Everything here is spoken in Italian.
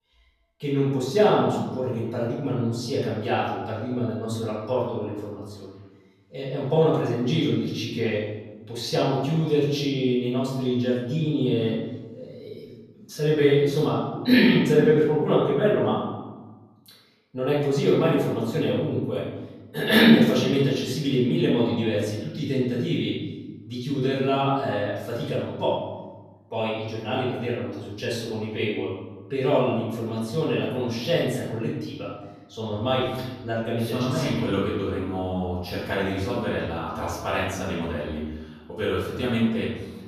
che non possiamo supporre che il paradigma non sia cambiato, il paradigma del nostro rapporto con le informazioni. È, è un po' una presa in giro dirci che... Possiamo chiuderci nei nostri giardini e eh, sarebbe, insomma, sarebbe per qualcuno anche bello, ma non è così. Ormai l'informazione è ovunque, è facilmente accessibile in mille modi diversi. Tutti i tentativi di chiuderla eh, faticano un po'. Poi i giornali per dire hanno avuto successo con i paywall, però l'informazione, e la conoscenza collettiva sono ormai largamente sono accessibili. Secondo me, quello che dovremmo cercare di risolvere è la trasparenza dei modelli. Ovvero, effettivamente